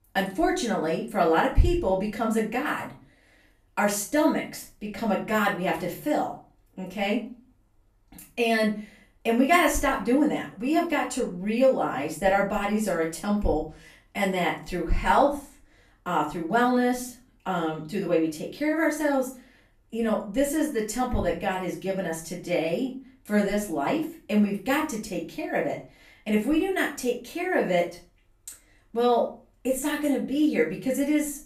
unfortunately for a lot of people becomes a god our stomachs become a god we have to fill okay and and we got to stop doing that we have got to realize that our bodies are a temple and that through health uh through wellness um through the way we take care of ourselves you know this is the temple that God has given us today for this life and we've got to take care of it and if we do not take care of it well it's not going to be here because it is